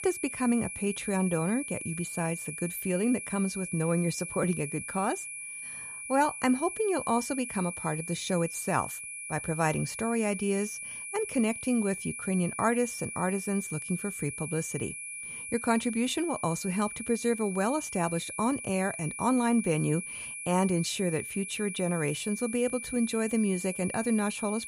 does becoming a patreon donor get you besides the good feeling that comes with knowing you're supporting a good cause well i'm hoping you'll also become a part of the show itself by providing story ideas and connecting with Ukrainian artists and artisans looking for free publicity. Your contribution will also help to preserve a well-established on-air and online venue and ensure that future generations will be able to enjoy the music and other Nashville's